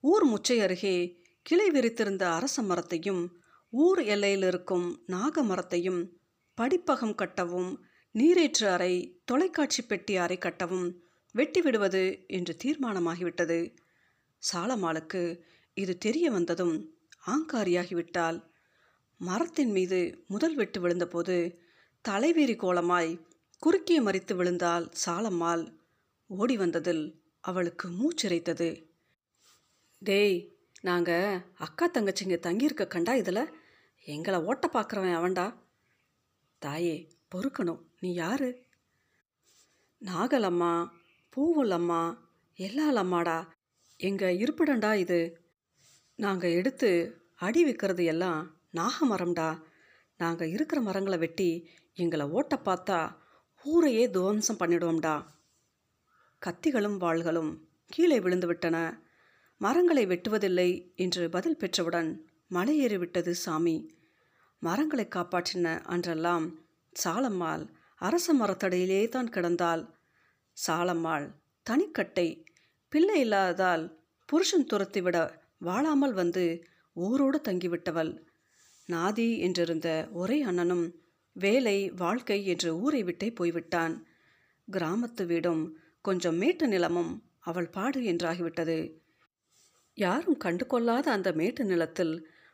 ஊர் முச்சை அருகே கிளை விரித்திருந்த அரச மரத்தையும் ஊர் எல்லையில் இருக்கும் நாக மரத்தையும் படிப்பகம் கட்டவும் நீரேற்று அறை தொலைக்காட்சி பெட்டி அறை கட்டவும் வெட்டிவிடுவது என்று தீர்மானமாகிவிட்டது சாலமாளுக்கு இது தெரிய வந்ததும் ஆங்காரியாகிவிட்டால் மரத்தின் மீது முதல் வெட்டு விழுந்தபோது தலைவீறி கோலமாய் குறுக்கே மறித்து விழுந்தால் சாலம்மாள் ஓடி வந்ததில் அவளுக்கு மூச்சிரைத்தது டேய் நாங்கள் அக்கா தங்கச்சிங்க தங்கியிருக்க கண்டா இதில் எங்களை ஓட்ட பார்க்குறவன் அவன்டா தாயே பொறுக்கணும் நீ யாரு நாகலம்மா பூவல் அம்மா லம்மாடா எங்க இருப்பிடண்டா இது நாங்கள் எடுத்து அடி விற்கிறது எல்லாம் நாக நாங்க நாங்கள் இருக்கிற மரங்களை வெட்டி எங்களை ஓட்ட பார்த்தா ஊரையே துவம்சம் பண்ணிடுவோம்டா கத்திகளும் வாள்களும் கீழே விழுந்து மரங்களை வெட்டுவதில்லை என்று பதில் பெற்றவுடன் மலையேறிவிட்டது சாமி மரங்களை காப்பாற்றின அன்றெல்லாம் சாலம்மாள் அரச மரத்தடையிலே தான் கிடந்தால் சாலம்மாள் தனிக்கட்டை பிள்ளை இல்லாததால் புருஷன் துரத்திவிட விட வாழாமல் வந்து ஊரோடு தங்கிவிட்டவள் நாதி என்றிருந்த ஒரே அண்ணனும் வேலை வாழ்க்கை என்று ஊரை விட்டே போய்விட்டான் கிராமத்து வீடும் கொஞ்சம் மேட்டு நிலமும் அவள் பாடு என்றாகிவிட்டது யாரும் கண்டு கொள்ளாத அந்த மேட்டு நிலத்தில்